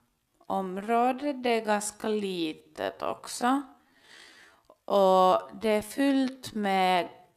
område, det är ganska litet också, och det är fyllt med